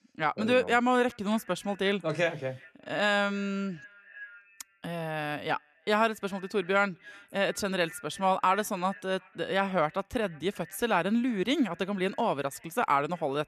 Ja, men du, jeg må rekke noen spørsmål til. Ok, okay. Um, uh, ja. Jeg har Et spørsmål til Torbjørn, et generelt spørsmål Er det sånn at Jeg har hørt at tredje fødsel er en luring. At det kan bli en overraskelse. Er det noe hold i